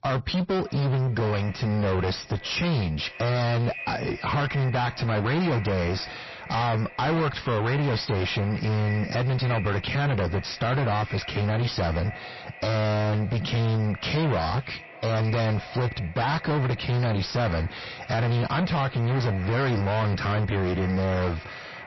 Are people even going to notice the change? And harkening uh, back to my radio days, um, I worked for a radio station in Edmonton, Alberta, Canada that started off as K ninety seven and became K Rock. And then flipped back over to K97. And I mean, I'm talking, there was a very long time period in there of